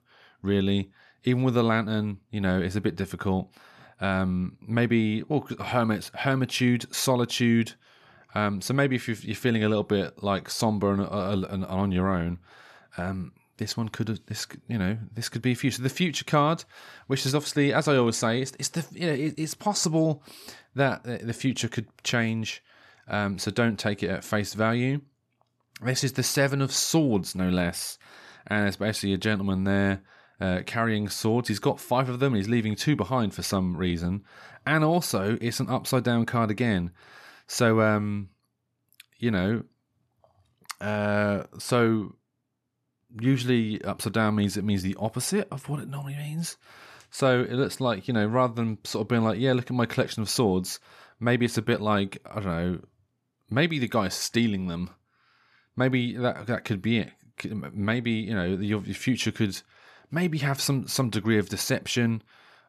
really. Even with a lantern, you know, it's a bit difficult. Um, maybe, or well, hermits hermitude, solitude. Um, so maybe if you're, you're feeling a little bit like somber and, and, and on your own, um, this one could, this, you know, this could be a future. So the future card, which is obviously, as I always say, it's, it's the, you know, it's possible that the future could change. Um, so don't take it at face value. This is the Seven of Swords, no less, and it's basically a gentleman there. Uh, carrying swords. He's got five of them. And he's leaving two behind for some reason. And also, it's an upside down card again. So, um, you know, uh, so usually upside down means it means the opposite of what it normally means. So it looks like, you know, rather than sort of being like, yeah, look at my collection of swords, maybe it's a bit like, I don't know, maybe the guy's stealing them. Maybe that, that could be it. Maybe, you know, your, your future could. Maybe have some, some degree of deception